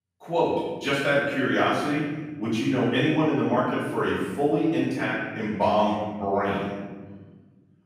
quote, just out of curiosity, would you know anyone in the market for a fully intact embalmed brain?